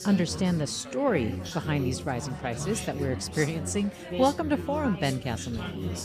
understand the story behind these rising prices that we're experiencing. Welcome to Forum, Ben Castleman.